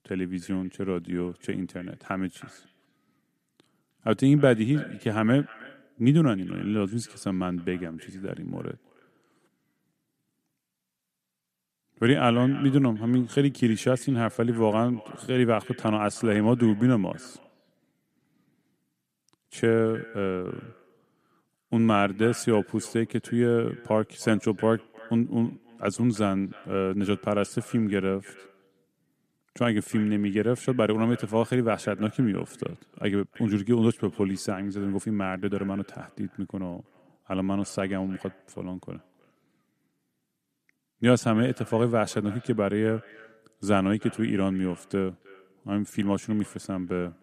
تلویزیون چه رادیو چه اینترنت همه چیز البته این بدیهی که همه میدونن اینو این لازمیست که اصلا من بگم چیزی در این مورد ولی الان میدونم همین خیلی کلیشه است این حرف ولی واقعا خیلی وقت تنها اصله ما دوربین ماست چه اون مرده سیاه پوسته که توی پارک سنترو پارک اون اون از اون زن نجات پرسته فیلم گرفت چون اگه فیلم نمیگرفت شد برای اونم اتفاق خیلی وحشتناکی میافتاد اگه اونجوری که اون داشت به پلیس زنگ میزد میگفت این مرده داره منو تهدید میکنه و الان منو سگمو میخواد فلان کنه یا از همه اتفاق وحشتناکی که برای زنهایی که توی ایران میوفته همین فیلماشون رو میفرستم به